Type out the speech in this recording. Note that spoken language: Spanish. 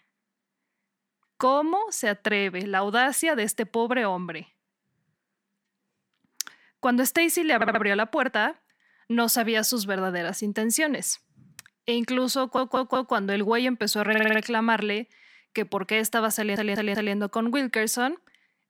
¿Cómo se atreve la audacia de este pobre hombre? Cuando Stacy le abrió la puerta, no sabía sus verdaderas intenciones. E incluso cuando el güey empezó a reclamarle que por qué estaba saliendo con Wilkerson,